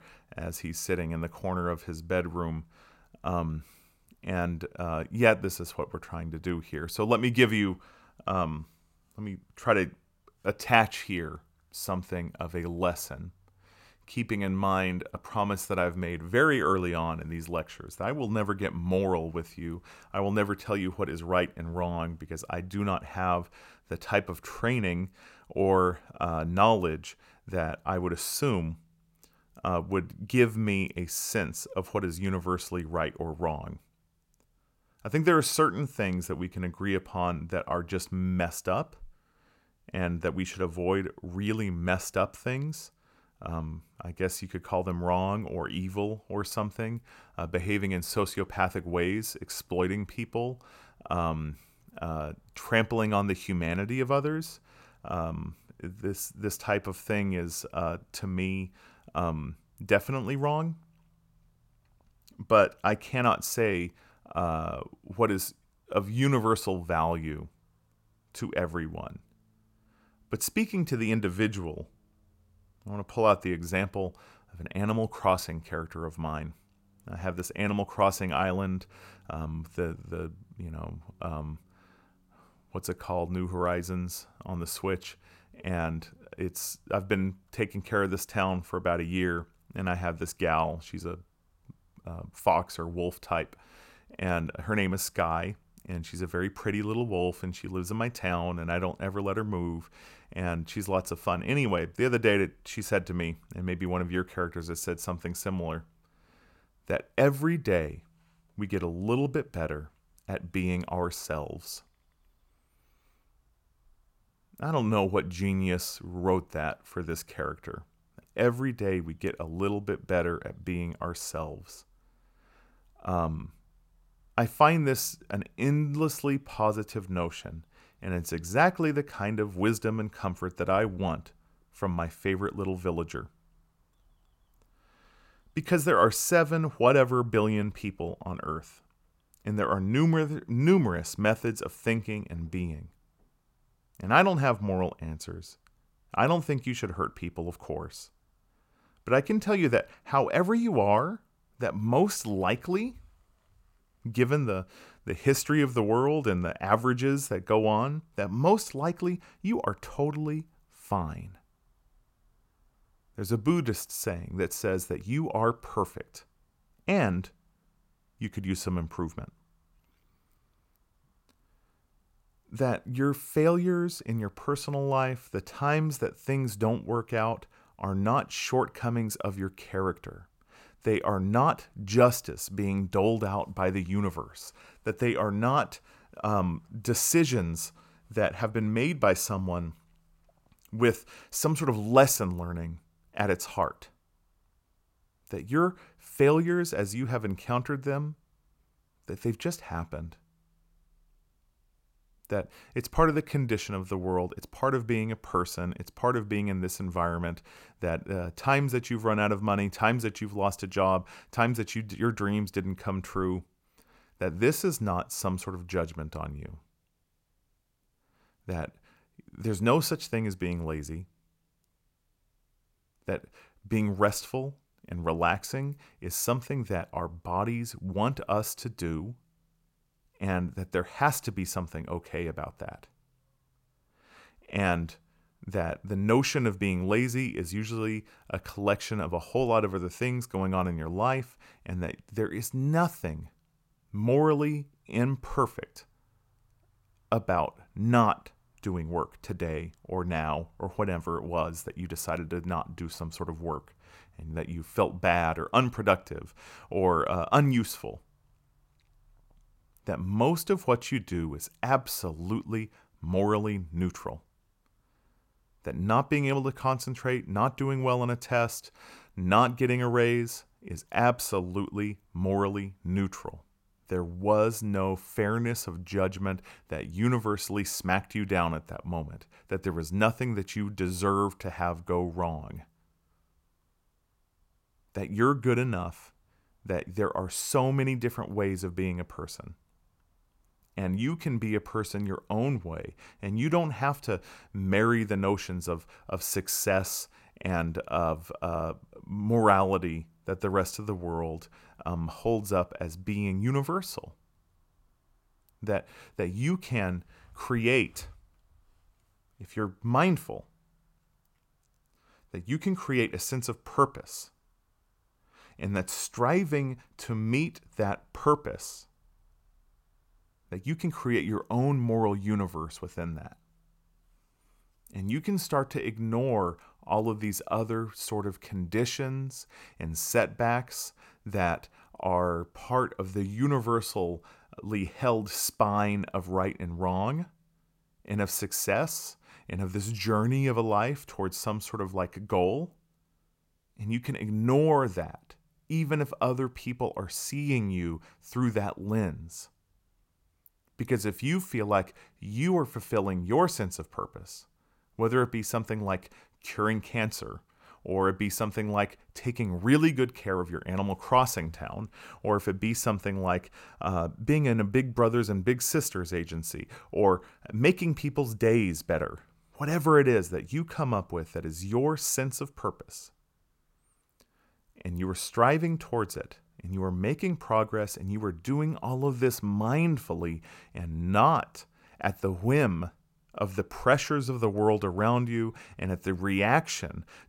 as he's sitting in the corner of his bedroom. Um, and uh, yet, yeah, this is what we're trying to do here. So, let me give you, um, let me try to attach here something of a lesson. Keeping in mind a promise that I've made very early on in these lectures that I will never get moral with you. I will never tell you what is right and wrong because I do not have the type of training or uh, knowledge that I would assume uh, would give me a sense of what is universally right or wrong. I think there are certain things that we can agree upon that are just messed up and that we should avoid really messed up things. Um, I guess you could call them wrong or evil or something, uh, behaving in sociopathic ways, exploiting people, um, uh, trampling on the humanity of others. Um, this, this type of thing is, uh, to me, um, definitely wrong. But I cannot say uh, what is of universal value to everyone. But speaking to the individual, I want to pull out the example of an Animal Crossing character of mine. I have this Animal Crossing Island, um, the, the you know um, what's it called New Horizons on the Switch, and it's I've been taking care of this town for about a year, and I have this gal. She's a, a fox or wolf type, and her name is Sky. And she's a very pretty little wolf, and she lives in my town, and I don't ever let her move. And she's lots of fun. Anyway, the other day that she said to me, and maybe one of your characters has said something similar, that every day we get a little bit better at being ourselves. I don't know what genius wrote that for this character. Every day we get a little bit better at being ourselves. Um I find this an endlessly positive notion, and it's exactly the kind of wisdom and comfort that I want from my favorite little villager. Because there are seven whatever billion people on Earth, and there are numer- numerous methods of thinking and being. And I don't have moral answers. I don't think you should hurt people, of course. But I can tell you that however you are, that most likely, Given the, the history of the world and the averages that go on, that most likely you are totally fine. There's a Buddhist saying that says that you are perfect and you could use some improvement. That your failures in your personal life, the times that things don't work out, are not shortcomings of your character they are not justice being doled out by the universe that they are not um, decisions that have been made by someone with some sort of lesson learning at its heart that your failures as you have encountered them that they've just happened that it's part of the condition of the world. It's part of being a person. It's part of being in this environment. That uh, times that you've run out of money, times that you've lost a job, times that you, your dreams didn't come true, that this is not some sort of judgment on you. That there's no such thing as being lazy. That being restful and relaxing is something that our bodies want us to do. And that there has to be something okay about that. And that the notion of being lazy is usually a collection of a whole lot of other things going on in your life. And that there is nothing morally imperfect about not doing work today or now or whatever it was that you decided to not do some sort of work and that you felt bad or unproductive or uh, unuseful. That most of what you do is absolutely morally neutral. That not being able to concentrate, not doing well on a test, not getting a raise is absolutely morally neutral. There was no fairness of judgment that universally smacked you down at that moment. That there was nothing that you deserved to have go wrong. That you're good enough, that there are so many different ways of being a person and you can be a person your own way and you don't have to marry the notions of, of success and of uh, morality that the rest of the world um, holds up as being universal that, that you can create if you're mindful that you can create a sense of purpose and that striving to meet that purpose that you can create your own moral universe within that. And you can start to ignore all of these other sort of conditions and setbacks that are part of the universally held spine of right and wrong and of success and of this journey of a life towards some sort of like a goal. And you can ignore that even if other people are seeing you through that lens. Because if you feel like you are fulfilling your sense of purpose, whether it be something like curing cancer, or it be something like taking really good care of your Animal Crossing town, or if it be something like uh, being in a Big Brothers and Big Sisters agency, or making people's days better, whatever it is that you come up with that is your sense of purpose, and you are striving towards it and you are making progress and you are doing all of this mindfully and not at the whim of the pressures of the world around you and at the reaction